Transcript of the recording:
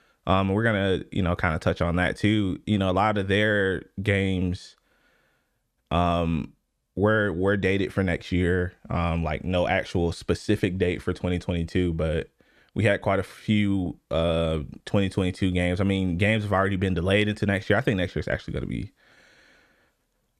um, we're gonna, you know, kind of touch on that too. You know, a lot of their games um were were dated for next year. Um, like no actual specific date for twenty twenty two, but we had quite a few uh 2022 games. I mean, games have already been delayed into next year. I think next year is actually gonna be